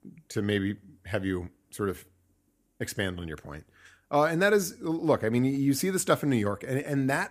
to maybe have you sort of expand on your point. Uh, and that is, look, I mean, you see the stuff in New York, and and that